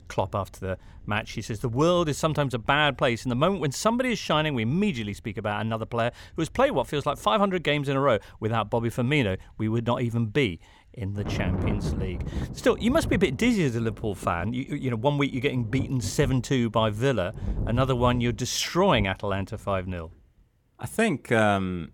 Klopp after the match. He says, "The world is sometimes a bad place. In the moment when somebody is shining, we immediately speak about another player who has played what feels like 500 games in a row without Bobby Firmino. We would not even be in the Champions League. Still, you must be a bit dizzy as a Liverpool fan. You, you know, one week you're getting beaten 7-2 by Villa, another one you're destroying Atalanta 5-0. I think." Um